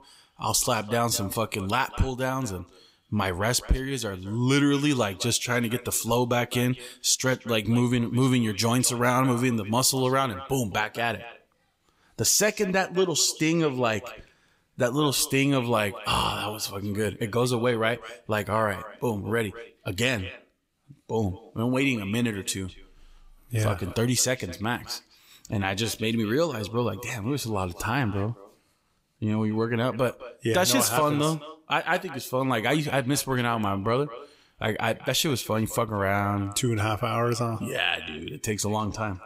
I'll slap down some fucking lat pull downs, and my rest periods are literally like just trying to get the flow back in. Stretch, like moving, moving your joints around, moving the muscle around, and boom, back at it. The second that little sting of like. That little sting of like, oh, that was fucking good. It goes away, right? Like, all right, boom, ready again, boom. i been waiting a minute or two, yeah. fucking 30 seconds max. And I just made me realize, bro, like, damn, it was a lot of time, bro. You know, you are working out, but yeah, that shit's you know fun, though. I, I think it's fun. Like, I I miss working out with my brother. Like, I that shit was fun. You fucking around. Two and a half hours, huh? Yeah, dude, it takes a long time.